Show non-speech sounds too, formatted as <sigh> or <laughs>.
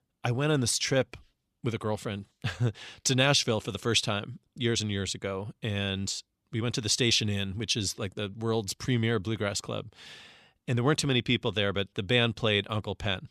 I went on this trip with a girlfriend <laughs> to Nashville for the first time years and years ago. And we went to the Station Inn, which is like the world's premier bluegrass club. And there weren't too many people there, but the band played Uncle Penn